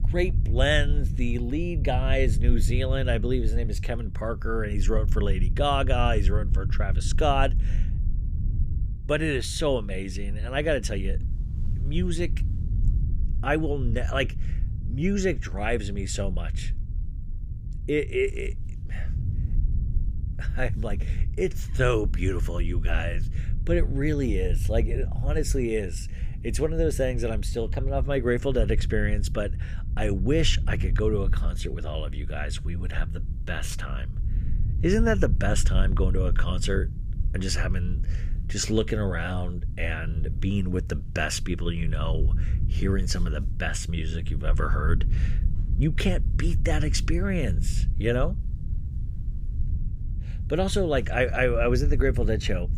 great blends the lead guy is New Zealand I believe his name is Kevin Parker and he's wrote for Lady Gaga he's written for Travis Scott but it is so amazing and I got to tell you music I will ne- like music drives me so much it, it it I'm like it's so beautiful you guys but it really is like it honestly is it's one of those things that I'm still coming off my Grateful Dead experience, but I wish I could go to a concert with all of you guys. We would have the best time. Isn't that the best time going to a concert and just having, just looking around and being with the best people you know, hearing some of the best music you've ever heard? You can't beat that experience, you know. But also, like I, I, I was at the Grateful Dead show